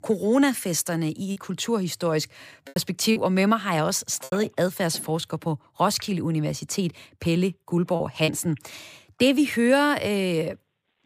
coronafesterne i et kulturhistorisk perspektiv, og med mig har jeg også stadig adfærdsforsker på Roskilde Universitet, Pelle Guldborg Hansen. Det vi hører